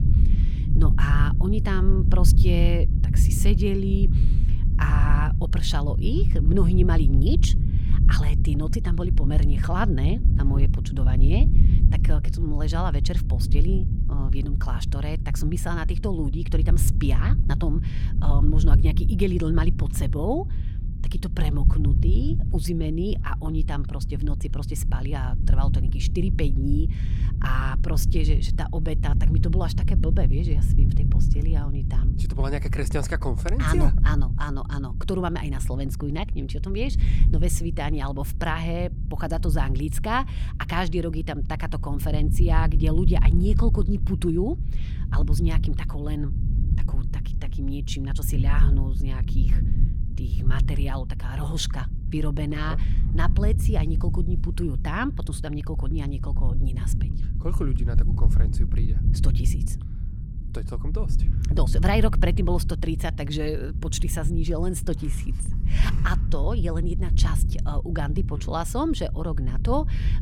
No a oni tam proste tak si sedeli, a opršalo ich, mnohí nemali nič, ale tie noci tam boli pomerne chladné na moje počudovanie, tak keď som ležala večer v posteli v jednom kláštore, tak som myslela na týchto ľudí, ktorí tam spia, na tom, možno ak nejaký igelidl mali pod sebou, takýto premoknutý, uzimený a oni tam proste v noci proste spali a trvalo to nejakých 4-5 dní a proste, že, že, tá obeta, tak mi to bolo až také blbé, vieš, že ja svím v tej posteli a oni tam. Či to bola nejaká kresťanská konferencia? Áno, áno, áno, áno, ktorú máme aj na Slovensku inak, neviem, či o tom vieš, Nové svítanie alebo v Prahe, pochádza to z Anglicka a každý rok je tam takáto konferencia, kde ľudia aj niekoľko dní putujú alebo s nejakým len... Takú, taký, takým niečím, na čo si ľahnú z nejakých tých materiálov, taká rohožka vyrobená Aha. na pleci a niekoľko dní putujú tam, potom sú tam niekoľko dní a niekoľko dní naspäť. Koľko ľudí na takú konferenciu príde? 100 tisíc. To je celkom dosť. dosť. Vraj rok predtým bolo 130, takže počty sa znížili len 100 tisíc. A to je len jedna časť Ugandy. Počula hmm. som, že o rok na to